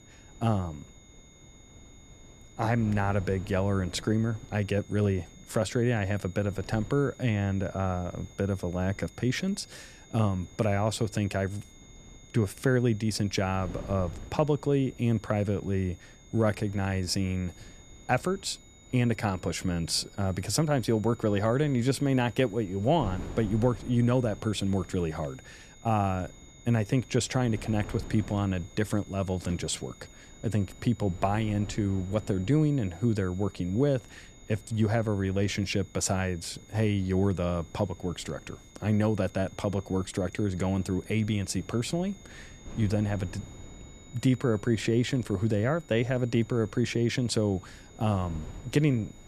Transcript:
Um, I'm not a big yeller and screamer. I get really frustrated. I have a bit of a temper and uh, a bit of a lack of patience. Um, but I also think I do a fairly decent job of publicly and privately recognizing efforts. And accomplishments, uh, because sometimes you'll work really hard and you just may not get what you want, but you worked. You know that person worked really hard, uh, and I think just trying to connect with people on a different level than just work. I think people buy into what they're doing and who they're working with. If you have a relationship besides, hey, you're the public works director. I know that that public works director is going through A, B, and C personally. You then have a. D- Deeper appreciation for who they are. They have a deeper appreciation. So, um, getting